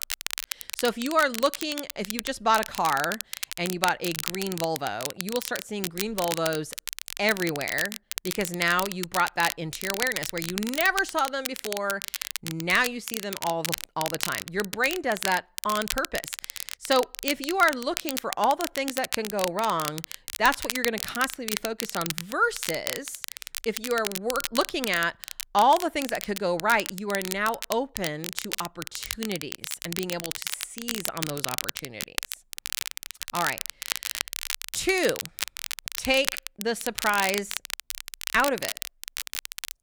So if you are looking, if you just bought a car and you bought a green Volvo, you will start seeing green Volvos everywhere because now you've brought that into your awareness where you never saw them before. Now you see them all the all the time. Your brain does that on purpose. So if you are looking for all the things that can go wrong, that's what you're going to constantly be focused on. Versus if you are work- looking at all the things that could go right, you are now open to opportunities and being able to seize on those opportunities. All right. Two, take the surprise out of it.